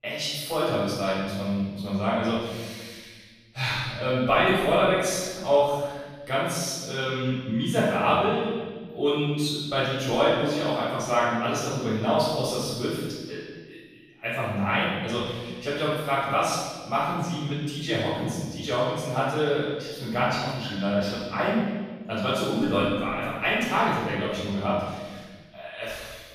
echt Folter bis dahin, muss man, muss man sagen. Also ähm, beide Quarterbacks auch ganz ähm, miserabel. Und bei Detroit muss ich auch einfach sagen, alles darüber hinaus, außer Swift. Äh, Einfach nein, also ich habe mich auch gefragt, was machen sie mit TJ Hawkinson? TJ Hawkinson hatte, ich habe es mir gar nicht aufgeschrieben, leider. ich glaube ein, also weil es so unbedeutend war, einfach ein Target hat er, glaube ich, nur gehabt.